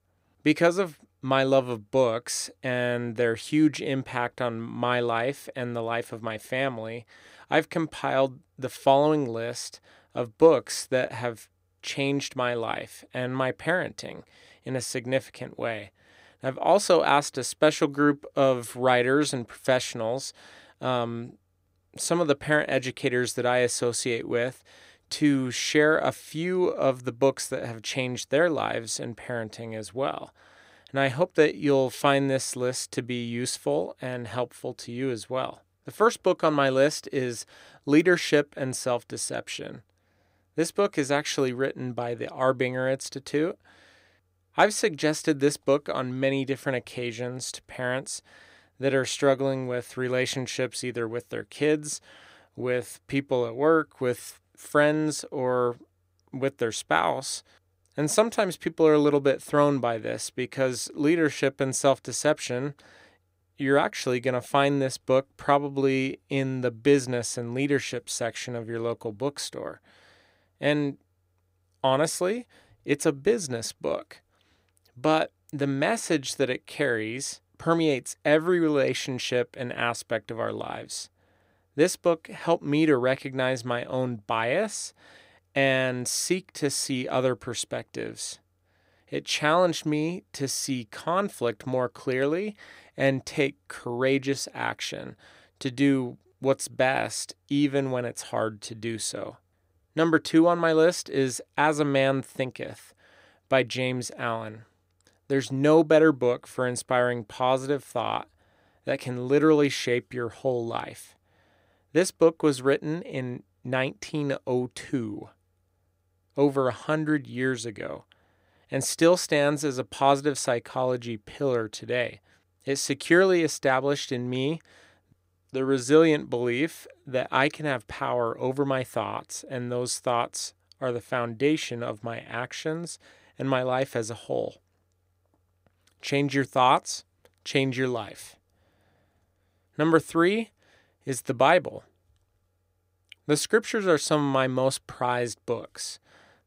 Because of my love of books and their huge impact on my life and the life of my family, I've compiled the following list of books that have changed my life and my parenting in a significant way. I've also asked a special group of writers and professionals, um, some of the parent educators that I associate with, to share a few of the books that have changed their lives in parenting as well. And I hope that you'll find this list to be useful and helpful to you as well. The first book on my list is Leadership and Self Deception. This book is actually written by the Arbinger Institute. I've suggested this book on many different occasions to parents that are struggling with relationships, either with their kids, with people at work, with friends, or with their spouse. And sometimes people are a little bit thrown by this because leadership and self deception, you're actually going to find this book probably in the business and leadership section of your local bookstore. And honestly, it's a business book. But the message that it carries permeates every relationship and aspect of our lives. This book helped me to recognize my own bias and seek to see other perspectives. It challenged me to see conflict more clearly and take courageous action to do what's best, even when it's hard to do so. Number two on my list is As a Man Thinketh by James Allen. There's no better book for inspiring positive thought that can literally shape your whole life. This book was written in 1902, over a hundred years ago, and still stands as a positive psychology pillar today. It securely established in me the resilient belief that I can have power over my thoughts and those thoughts are the foundation of my actions and my life as a whole. Change your thoughts, change your life. Number three is the Bible. The scriptures are some of my most prized books.